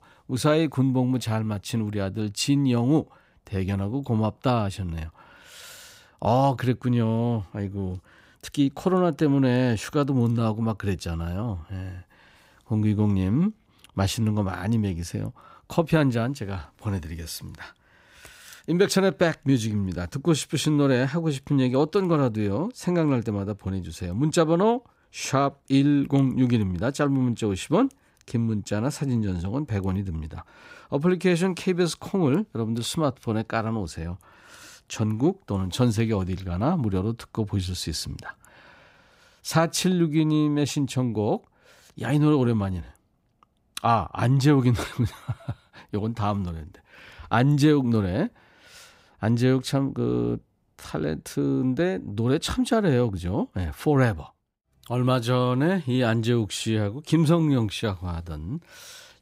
우사의 군복무 잘 마친 우리 아들 진영우. 대견하고 고맙다 하셨네요. 아, 그랬군요. 아이고. 특히 코로나 때문에 휴가도 못나오고막 그랬잖아요. 예. 홍9공님 맛있는 거 많이 먹이세요. 커피 한잔 제가 보내드리겠습니다. 임백천의 백뮤직입니다. 듣고 싶으신 노래, 하고 싶은 얘기 어떤 거라도요. 생각날 때마다 보내주세요. 문자번호, 샵1061입니다. 짧은 문자 50원. 긴 문자나 사진 전송은 100원이 듭니다. 어플리케이션 KBS 콩을 여러분들 스마트폰에 깔아놓으세요. 전국 또는 전 세계 어딜 가나 무료로 듣고 보실 수 있습니다. 4762님의 신청곡. 야, 이 노래 오랜만이네. 아, 안재욱이 노래구나. 요건 다음 노래인데. 안재욱 노래. 안재욱 참그탈런트인데 노래 참 잘해요. 그죠? 예, 네, forever. 얼마 전에 이 안재욱 씨하고 김성룡 씨하고 하던